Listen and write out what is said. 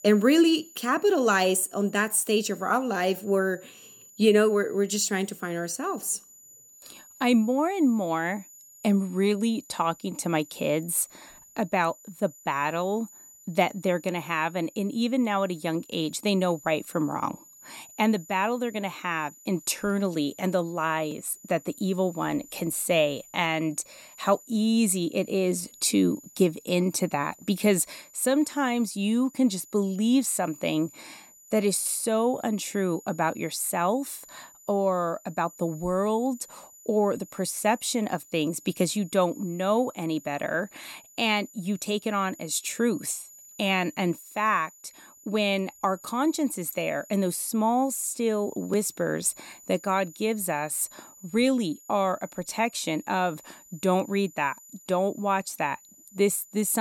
and really capitalize on that stage of our life where, you know, we're, we're just trying to find ourselves. I more and more am really talking to my kids about the battle that they're going to have. And, and even now at a young age, they know right from wrong. And the battle they're going to have internally, and the lies that the evil one can say, and how easy it is to give in to that. Because sometimes you can just believe something that is so untrue about yourself or about the world or the perception of things because you don't know any better and you take it on as truth. And in fact, when our conscience is there, and those small, still whispers that God gives us really are a protection of don't read that, don't watch that. This this